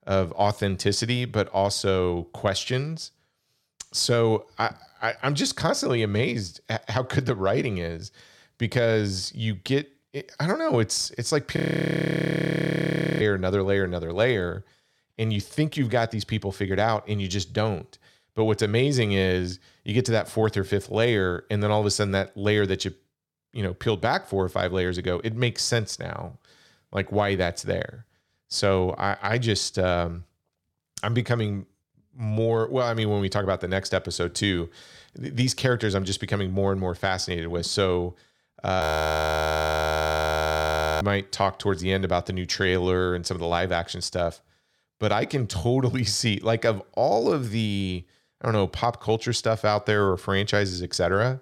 of authenticity, but also questions. So I, I, I'm just constantly amazed at how good the writing is because you get. I don't know. It's it's like peeling layer, another layer, another layer, and you think you've got these people figured out, and you just don't. But what's amazing is you get to that fourth or fifth layer, and then all of a sudden, that layer that you, you know, peeled back four or five layers ago, it makes sense now, like why that's there. So I, I just um, I'm becoming more well. I mean, when we talk about the next episode too, th- these characters, I'm just becoming more and more fascinated with. So uh, might talk towards the end about the new trailer and some of the live action stuff, but I can totally see, like of all of the I don't know, pop culture stuff out there or franchises, etc.,